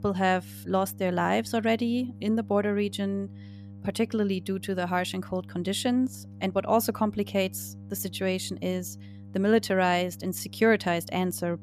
have lost their lives already in the border region, particularly due to the harsh and cold conditions. And what also complicates the situation is the militarized and securitized answer